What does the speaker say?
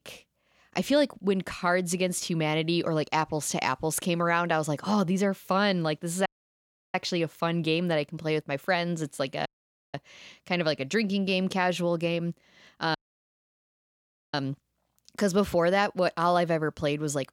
i feel like when cards against humanity or like apples to apples came around i was like oh these are fun like this is actually a fun game that i can play with my friends it's like a kind of like a drinking game casual game because um, before that what all i've ever played was